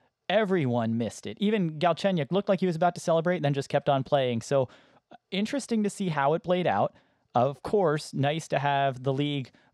everyone missed it even galchenyuk looked like he was about to celebrate and then just kept on playing so interesting to see how it played out of course nice to have the league